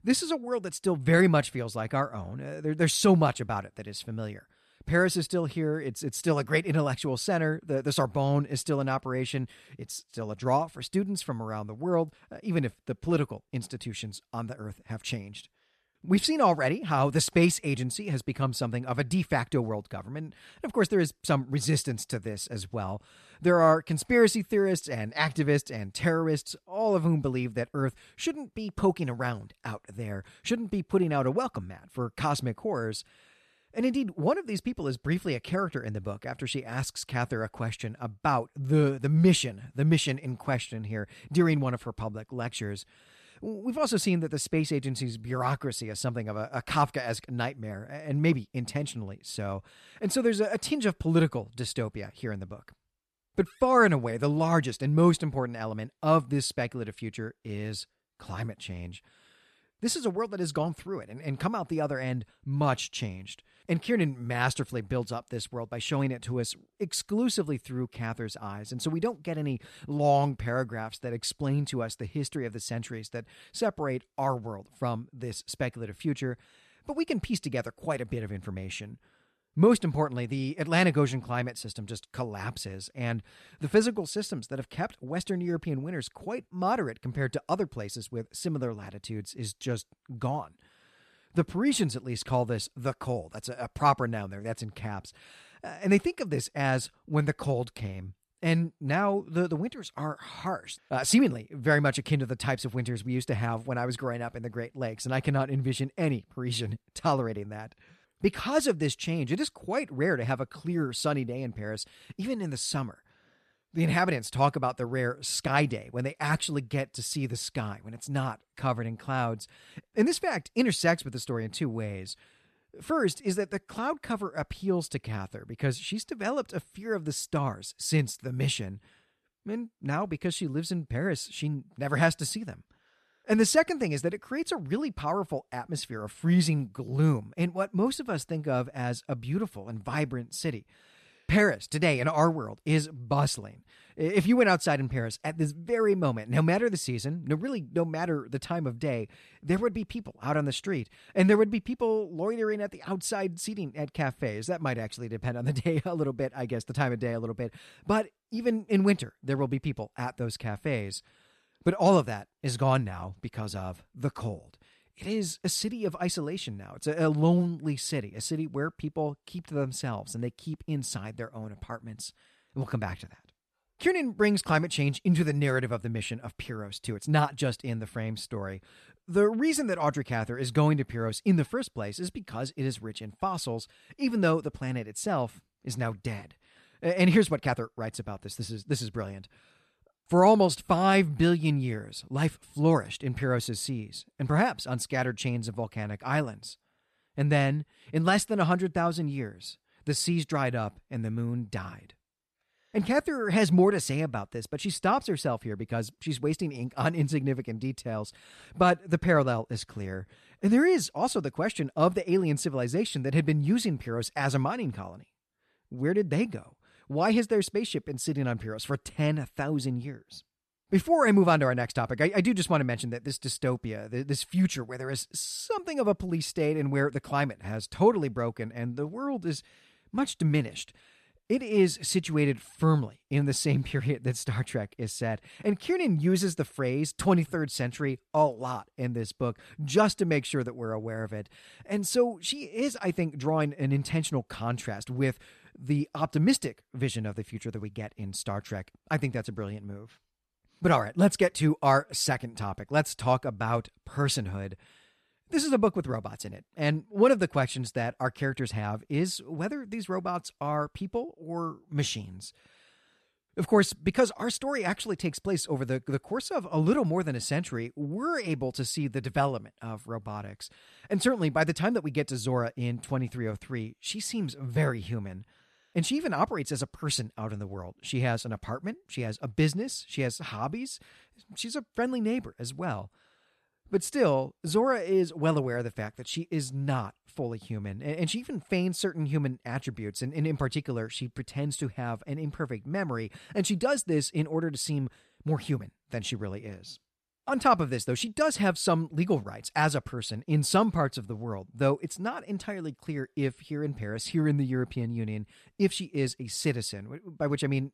This is a world that still very much feels like our own. Uh, there, there's so much about it that is familiar. Paris is still here. It's, it's still a great intellectual center. The, the Sorbonne is still in operation. It's still a draw for students from around the world, uh, even if the political institutions on the earth have changed. We've seen already how the Space Agency has become something of a de facto world government. And of course there is some resistance to this as well. There are conspiracy theorists and activists and terrorists, all of whom believe that Earth shouldn't be poking around out there, shouldn't be putting out a welcome mat for cosmic horrors. And indeed, one of these people is briefly a character in the book after she asks Cather a question about the the mission, the mission in question here during one of her public lectures. We've also seen that the space agency's bureaucracy is something of a, a Kafkaesque nightmare, and maybe intentionally so. And so there's a, a tinge of political dystopia here in the book. But far and away, the largest and most important element of this speculative future is climate change. This is a world that has gone through it and, and come out the other end much changed. And Kiernan masterfully builds up this world by showing it to us exclusively through Cather's eyes. And so we don't get any long paragraphs that explain to us the history of the centuries that separate our world from this speculative future, but we can piece together quite a bit of information. Most importantly, the Atlantic Ocean climate system just collapses, and the physical systems that have kept Western European winters quite moderate compared to other places with similar latitudes is just gone. The Parisians at least call this the cold. that's a proper noun there that's in caps. Uh, and they think of this as when the cold came, and now the the winters are harsh, uh, seemingly very much akin to the types of winters we used to have when I was growing up in the Great Lakes, and I cannot envision any Parisian tolerating that. Because of this change, it is quite rare to have a clear, sunny day in Paris, even in the summer. The inhabitants talk about the rare sky day when they actually get to see the sky, when it's not covered in clouds. And this fact intersects with the story in two ways. First, is that the cloud cover appeals to Catherine because she's developed a fear of the stars since the mission. And now, because she lives in Paris, she never has to see them. And the second thing is that it creates a really powerful atmosphere of freezing gloom. In what most of us think of as a beautiful and vibrant city, Paris today in our world is bustling. If you went outside in Paris at this very moment, no matter the season, no really no matter the time of day, there would be people out on the street, and there would be people loitering at the outside seating at cafes. That might actually depend on the day a little bit, I guess, the time of day a little bit. But even in winter, there will be people at those cafes. But all of that is gone now because of the cold. It is a city of isolation now. It's a lonely city, a city where people keep to themselves and they keep inside their own apartments. And we'll come back to that. Kiernan brings climate change into the narrative of the mission of Pyrrhos, too. It's not just in the frame story. The reason that Audrey Cather is going to Pyrrhose in the first place is because it is rich in fossils, even though the planet itself is now dead. And here's what Cather writes about this. This is this is brilliant. For almost five billion years, life flourished in Pyrrhus' seas, and perhaps on scattered chains of volcanic islands. And then, in less than 100,000 years, the seas dried up and the moon died. And Catherine has more to say about this, but she stops herself here because she's wasting ink on insignificant details, but the parallel is clear. And there is also the question of the alien civilization that had been using Pyrrhus as a mining colony. Where did they go? why has their spaceship been sitting on pyros for 10000 years before i move on to our next topic i, I do just want to mention that this dystopia the, this future where there is something of a police state and where the climate has totally broken and the world is much diminished It is situated firmly in the same period that Star Trek is set. And Kiernan uses the phrase 23rd century a lot in this book, just to make sure that we're aware of it. And so she is, I think, drawing an intentional contrast with the optimistic vision of the future that we get in Star Trek. I think that's a brilliant move. But all right, let's get to our second topic. Let's talk about personhood. This is a book with robots in it. And one of the questions that our characters have is whether these robots are people or machines. Of course, because our story actually takes place over the, the course of a little more than a century, we're able to see the development of robotics. And certainly, by the time that we get to Zora in 2303, she seems very human. And she even operates as a person out in the world. She has an apartment, she has a business, she has hobbies, she's a friendly neighbor as well. But still Zora is well aware of the fact that she is not fully human and she even feigns certain human attributes and in particular she pretends to have an imperfect memory and she does this in order to seem more human than she really is on top of this though she does have some legal rights as a person in some parts of the world though it's not entirely clear if here in Paris here in the European Union if she is a citizen by which i mean